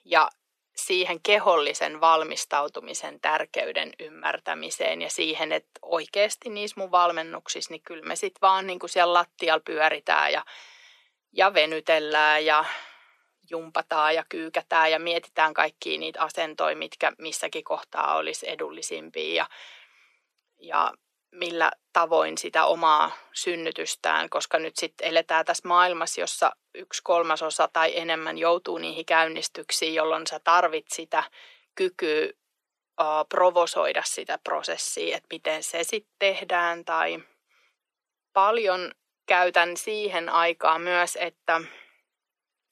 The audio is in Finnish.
Ja Siihen kehollisen valmistautumisen tärkeyden ymmärtämiseen ja siihen, että oikeasti niissä mun valmennuksissa, niin kyllä me sitten vaan niin siellä lattialla pyöritään ja, ja venytellään ja jumpataan ja kyykätään ja mietitään kaikkiin niitä asentoja, mitkä missäkin kohtaa olisi edullisimpia ja, ja millä tavoin sitä omaa synnytystään, koska nyt sitten eletään tässä maailmassa, jossa yksi kolmasosa tai enemmän joutuu niihin käynnistyksiin, jolloin sä tarvit sitä kykyä provosoida sitä prosessia, että miten se sitten tehdään tai paljon käytän siihen aikaa myös, että